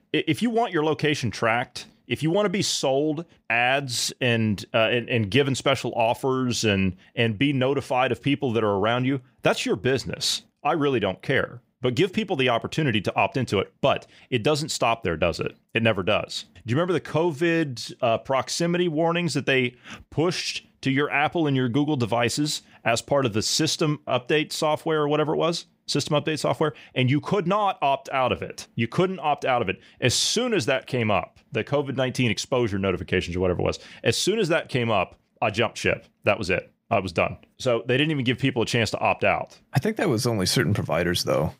if you want your location tracked if you want to be sold ads and uh, and, and given special offers and and be notified of people that are around you that's your business i really don't care but give people the opportunity to opt into it. But it doesn't stop there, does it? It never does. Do you remember the COVID uh, proximity warnings that they pushed to your Apple and your Google devices as part of the system update software or whatever it was? System update software. And you could not opt out of it. You couldn't opt out of it. As soon as that came up, the COVID 19 exposure notifications or whatever it was, as soon as that came up, I jumped ship. That was it. I was done. So they didn't even give people a chance to opt out. I think that was only certain providers, though.